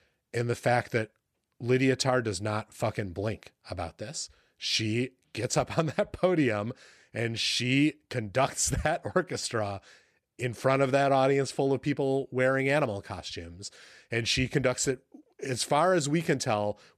in the fact that Lydia Tarr does not fucking blink about this. She gets up on that podium and she conducts that orchestra in front of that audience full of people wearing animal costumes. And she conducts it, as far as we can tell,